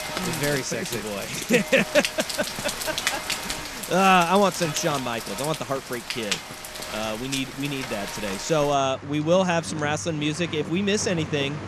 a very sexy boy. Uh, I want some Shawn Michaels. I want the Heartbreak Kid. Uh, we, need, we need that today. So uh, we will have some wrestling music. If we miss anything,